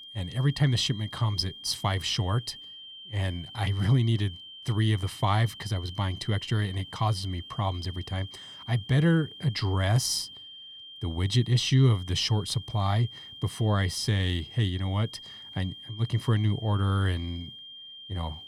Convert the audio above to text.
and every time the shipment comes, it's five short, and I really needed three of the five because i was buying two extra and it causes me problems every time i better address the widget issue of the short supply before i say hey you know what i'm looking for a new order and you know